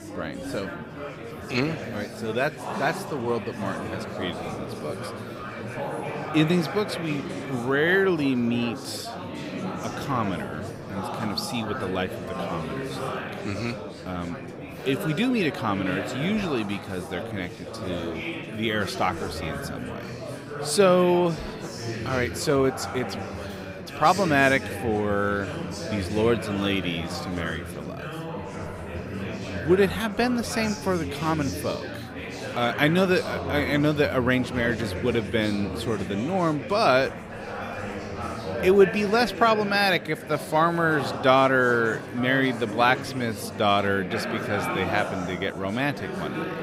Brian. So, all mm-hmm. right, so that's that's the world that Martin has created in these books. In these books, we rarely meet a commoner and kind of see what the life of the commoners like. Mm-hmm. Um if we do meet a commoner it's usually because they're connected to the aristocracy in some way so all right so it's it's it's problematic for these lords and ladies to marry for love would it have been the same for the common folk uh, i know that i know that arranged marriages would have been sort of the norm but it would be less problematic if the farmer's daughter married the blacksmith's daughter just because they happened to get romantic one